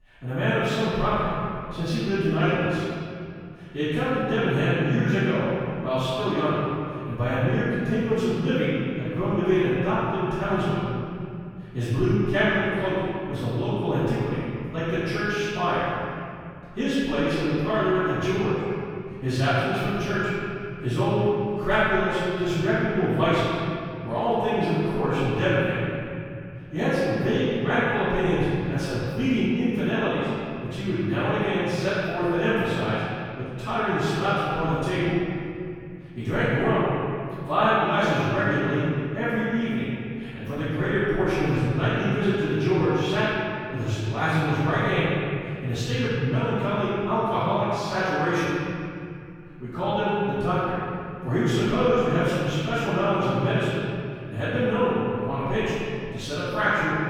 and a man of some property, since he lived in idleness. He had come to Debenham years ago, while still young, and by a mere continuance of living had grown to be an adopted townsman. His blue camlet cloak was a local antiquity, like the church spire. His place in the parlor at the George, his absence from church, his old, crapulous, disreputable vices, were all things of course in Debenham. He had some vague radical opinions and some fleeting infidelities which he would now and again set forth and emphasize with tottering slaps upon the table. He drank rum, five glasses regularly, every evening, and for the greater portion of his nightly visit to the George sat, with his glass in his right hand, in a state of melancholy alcoholic saturation. We called him the doctor, for he was supposed to have some special knowledge of medicine. And had been known, upon a pinch, to set a fracture